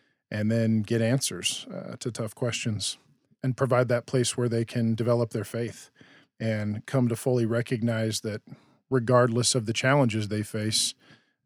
and then get answers uh, to tough questions and provide that place where they can develop their faith and come to fully recognize that, regardless of the challenges they face,